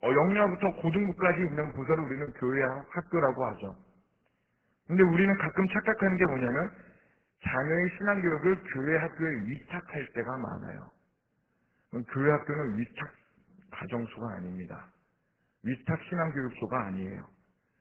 영유아부터 고등부까지 있는 부서를 우리는 교회 학교라고 하죠. 근데 우리는 가끔 착각하는 게 뭐냐면 자녀의 신앙 교육을 교회 학교에 위탁할 때가 많아요. 교회 학교는 위탁 가정소가 아닙니다. 위탁 신앙 교육소가 아니에요.